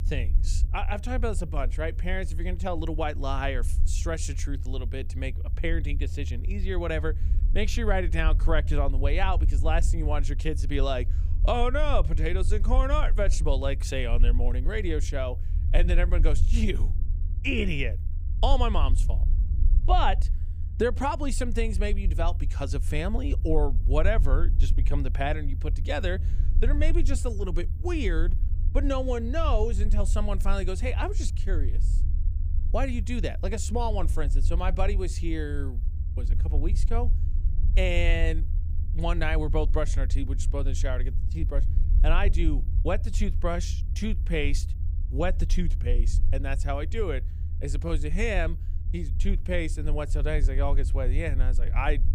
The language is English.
things. I, I've talked about this a bunch, right? Parents, if you're going to tell a little white lie or f- stretch the truth a little bit to make a parenting decision easier, whatever, make sure you write it down, correct it on the way out, because last thing you want is your kids to be like, "Oh no, potatoes and corn aren't vegetable." Like say on their morning radio show, and then everyone goes, "You idiot." All my mom's fault, but there are probably some things maybe you develop because of family or whatever, just become the pattern you put together that are maybe just a little bit weird, but no one knows until someone finally goes, "Hey, I was just curious, why do you do that?" Like a small one, for instance. So my buddy was here was it, a couple of weeks ago, and one night we're both brushing our teeth. We're just both in the shower to get the toothbrush, and I do wet the toothbrush, toothpaste, wet the toothpaste, and that's how I do it. As opposed to him, he's toothpaste, and then what's so? The he's like all oh, gets wet at yeah, the end. I was like, I,